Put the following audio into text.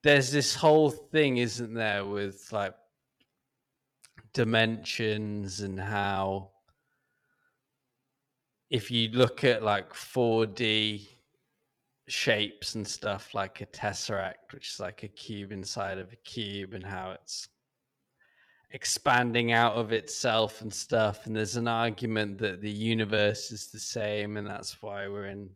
there's this whole thing isn't there with like dimensions and how if you look at like 4d shapes and stuff like a tesseract which is like a cube inside of a cube and how it's expanding out of itself and stuff and there's an argument that the universe is the same and that's why we're in